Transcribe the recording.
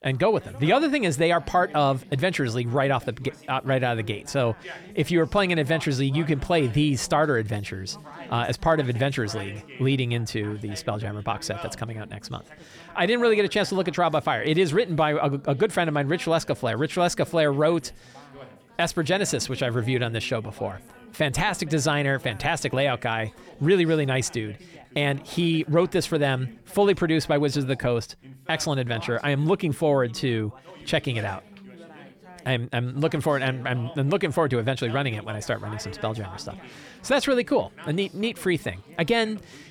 and go with them. The other thing is they are part of Adventures League right off the uh, right out of the gate. So if you are playing an Adventures League, you can play these starter adventures uh, as part of Adventures League, leading into the Spelljammer box set that's coming out next month. I didn't really get a chance to look at Trial by Fire. It is written by a, a good friend of mine, Rich Lescaflair. Rich Lescaflair wrote Esper Genesis, which I've reviewed on this show before. Fantastic designer, fantastic layout guy, really really nice dude. And he wrote this for them. Fully produced by Wizards of the Coast. Excellent adventure. I am looking forward to checking it out. I'm, I'm looking forward. i I'm, I'm, I'm looking forward to eventually running it when I start running some spelljammer stuff. So that's really cool. A neat neat free thing. Again,